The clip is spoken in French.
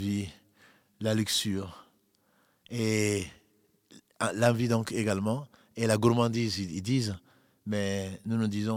la luxure et l'envie donc également et la gourmandise ils disent mais nous nous